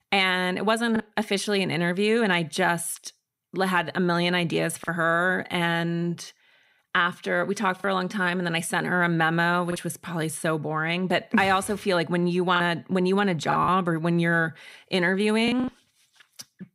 And it wasn't officially an interview, and I just had a million ideas for her. And after we talked for a long time, and then I sent her a memo, which was probably so boring. But I also feel like when you want when you want a job or when you're interviewing,